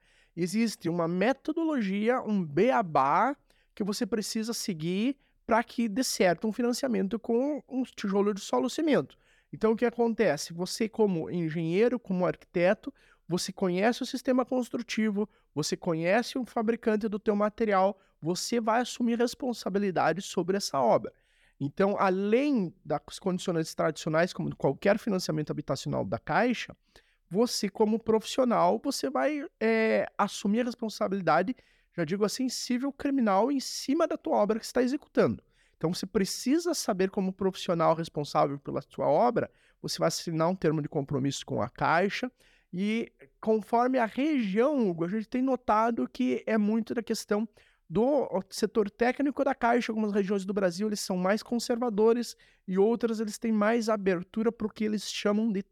Existe uma metodologia, um beabá que você precisa seguir para que dê certo um financiamento com um tijolo de solo cimento. Então, o que acontece? Você, como engenheiro, como arquiteto, você conhece o sistema construtivo, você conhece um fabricante do teu material, você vai assumir responsabilidade sobre essa obra. Então, além das condicionantes tradicionais, como qualquer financiamento habitacional da caixa, você, como profissional, você vai é, assumir a responsabilidade já digo assim, cível criminal em cima da tua obra que você está executando. Então, você precisa saber como profissional responsável pela sua obra, você vai assinar um termo de compromisso com a Caixa e conforme a região, Hugo, a gente tem notado que é muito da questão do setor técnico da Caixa, algumas regiões do Brasil eles são mais conservadores e outras eles têm mais abertura para o que eles chamam de